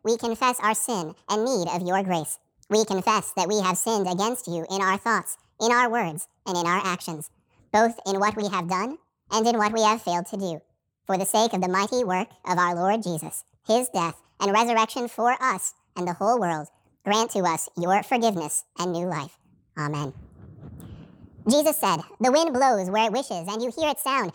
we confess our sin and need of your grace. We confess that we have sinned against you in our thoughts, in our words, and in our actions, both in what we have done and in what we have failed to do, for the sake of the mighty work of our Lord Jesus, his death. And resurrection for us and the whole world. Grant to us your forgiveness and new life. Amen. Jesus said, The wind blows where it wishes, and you hear its sound,